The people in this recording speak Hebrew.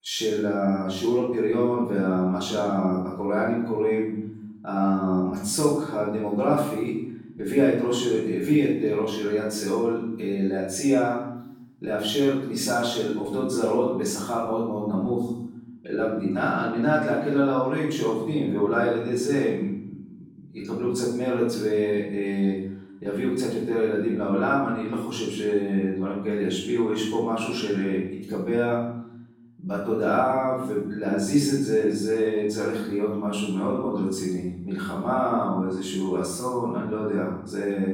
של שיעור הפריון ומה שהקוריאנים קוראים המצוק הדמוגרפי, הביא את ראש, הביא את ראש עיריית סאול אה, להציע לאפשר כניסה של עובדות זרות בשכר מאוד מאוד נמוך למדינה, על מנת להקל על ההורים שעובדים ואולי על ידי זה הם יקבלו קצת מרץ ו... אה, יביאו קצת יותר ילדים לעולם, אני לא חושב שדברים כאלה ישפיעו, יש פה משהו שהתקבע בתודעה ולהזיז את זה, זה צריך להיות משהו מאוד מאוד רציני, מלחמה או איזשהו אסון, אני לא יודע, זה,